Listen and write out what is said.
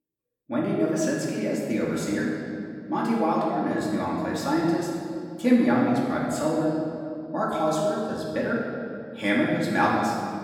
Wendy Novosensky as The Overseer, Monty Wildhorn as New Enclave Scientist, Kim Young as Private Sullivan, Mark Hawsworth as Bitter, Hammered as Malgus,